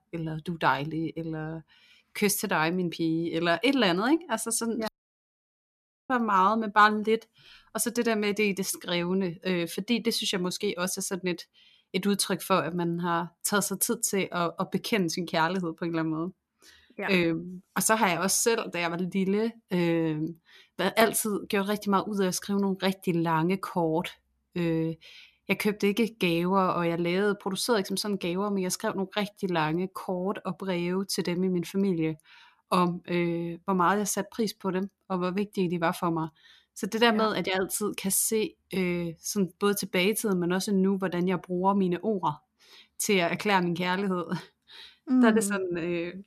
eller du er dejlig, eller kys til dig, min pige, eller et eller andet, ikke? Altså sådan, ja. være meget, men bare lidt, og så det der med, det er det skrevne, øh, fordi det synes jeg måske, også er sådan lidt et udtryk for, at man har taget sig tid til at, at bekende sin kærlighed på en eller anden måde. Ja. Øhm, og så har jeg også selv, da jeg var lille, været øh, altid gjort rigtig meget ud af at skrive nogle rigtig lange kort. Øh, jeg købte ikke gaver, og jeg lavede producerede ikke som sådan gaver, men jeg skrev nogle rigtig lange kort og breve til dem i min familie, om øh, hvor meget jeg satte pris på dem, og hvor vigtige de var for mig. Så det der med, ja. at jeg altid kan se, øh, sådan både tilbage i tiden, men også nu, hvordan jeg bruger mine ord til at erklære min kærlighed, mm. der er det sådan øh,